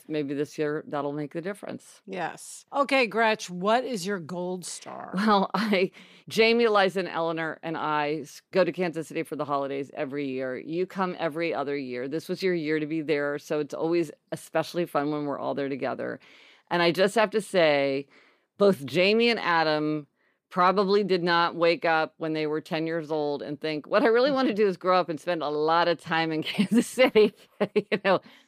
maybe this year that'll make the difference. Yes. Okay, Gretch. What is your gold star? Well, I, Jamie and Eleanor, and I go to Kansas City for the holidays every year. You come every other year. This was your year to be there, so it's always especially fun when we're all there together and i just have to say both jamie and adam probably did not wake up when they were 10 years old and think what i really want to do is grow up and spend a lot of time in kansas city you know yeah.